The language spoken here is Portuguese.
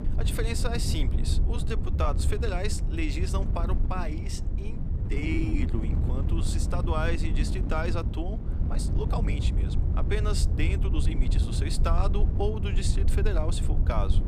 A diferença é simples: os deputados federais legislam para o país inteiro, enquanto os estaduais e distritais atuam, mas localmente mesmo apenas dentro dos limites do seu estado ou do Distrito Federal, se for o caso.